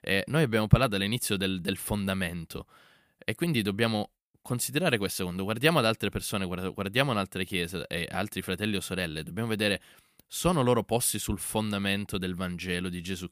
Eh, noi abbiamo parlato all'inizio del-, del fondamento. E quindi dobbiamo considerare questo quando Guardiamo ad altre persone, guard- guardiamo altre chiesa e eh, altri fratelli o sorelle, dobbiamo vedere sono loro posti sul fondamento del Vangelo di Gesù